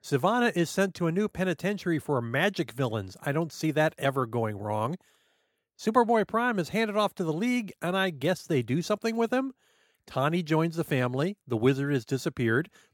Sivana is sent to a new penitentiary for magic villains. I don't see that ever going wrong. Superboy Prime is handed off to the League, and I guess they do something with him. Tawny joins the family. The wizard has disappeared.